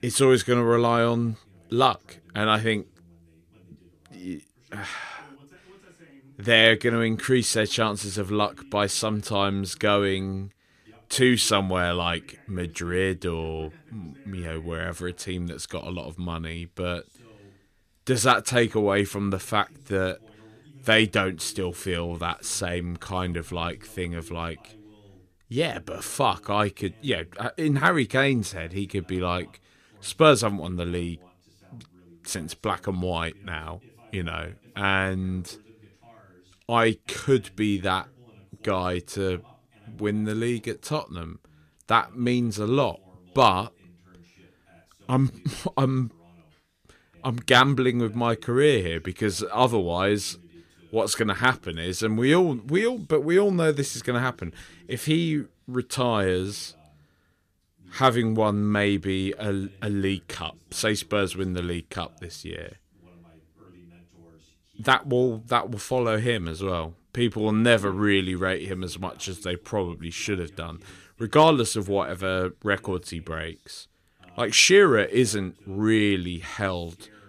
it's always going to rely on luck. And I think they're going to increase their chances of luck by sometimes going to somewhere like Madrid or, you know, wherever a team that's got a lot of money. But does that take away from the fact that? They don't still feel that same kind of like thing of like, yeah, but fuck, I could yeah. In Harry Kane's head, he could be like, Spurs haven't won the league since Black and White now, you know, and I could be that guy to win the league at Tottenham. That means a lot, but I'm, I'm, I'm gambling with my career here because otherwise. What's gonna happen is and we all we all but we all know this is gonna happen. If he retires having won maybe a, a League Cup, say Spurs win the League Cup this year, that will that will follow him as well. People will never really rate him as much as they probably should have done, regardless of whatever records he breaks. Like Shearer isn't really held